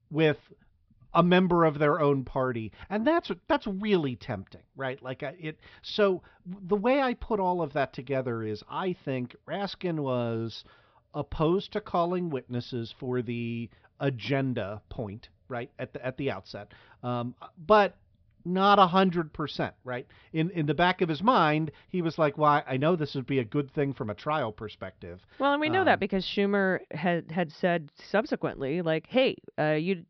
with a member of their own party, and that's that's really tempting, right? Like I, it. So the way I put all of that together is, I think Raskin was opposed to calling witnesses for the agenda point, right? At the at the outset, um, but not 100%, right? In in the back of his mind, he was like, well, I know this would be a good thing from a trial perspective. Well, and we know um, that because Schumer had had said subsequently like, hey, uh, you